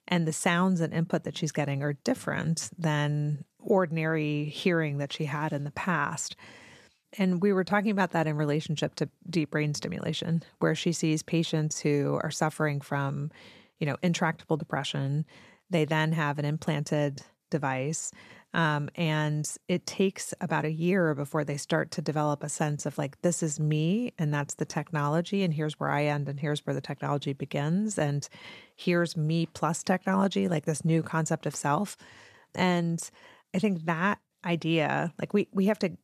And the sounds and input that she's getting are different than ordinary hearing that she had in the past. And we were talking about that in relationship to deep brain stimulation, where she sees patients who are suffering from, you know, intractable depression. They then have an implanted device. Um, and it takes about a year before they start to develop a sense of like this is me, and that's the technology, and here's where I end, and here's where the technology begins and here's me plus technology, like this new concept of self. And I think that idea, like we we have to